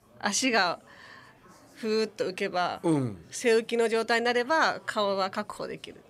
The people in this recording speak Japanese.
足が、ふーっと浮けば、うん、背浮きの状態になれば、顔は確保できる